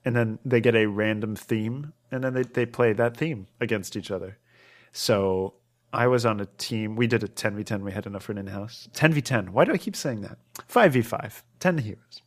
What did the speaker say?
and then they get a random theme, and then they, they play that theme against each other. So I was on a team, we did a 10 v10, we had enough for an in-house. 10 v10. Why do I keep saying that? Five v5, ten heroes